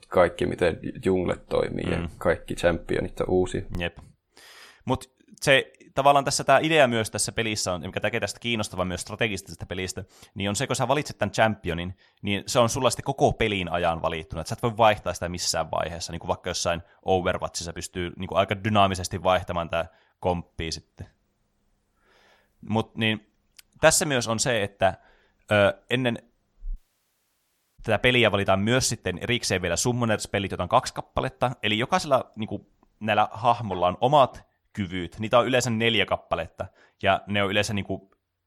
kaikki, miten junglet toimii mm. ja kaikki championit uusi. uusi. Jep. Mut se... Tavallaan tässä tämä idea myös tässä pelissä on, mikä tekee tästä kiinnostavan myös strategisesti pelistä, niin on se, kun sä valitset tämän championin, niin se on sulla sitten koko pelin ajan valittuna. Että sä et voi vaihtaa sitä missään vaiheessa, niin kuin vaikka jossain Overwatchissa pystyy niin kuin aika dynaamisesti vaihtamaan tämä komppi sitten. Mut, niin, tässä myös on se, että ö, ennen tätä peliä valitaan myös sitten erikseen vielä Summoners-pelit, joita on kaksi kappaletta. Eli jokaisella niin kuin, näillä hahmolla on omat kyvyyt, niitä on yleensä neljä kappaletta ja ne on yleensä niin kuin